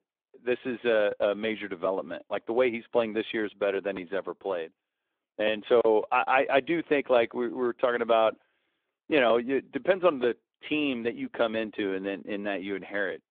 this is a, a major development. Like the way he's playing this year is better than he's ever played. And so I, I do think like we we're talking about, you know, it depends on the team that you come into and then in that you inherit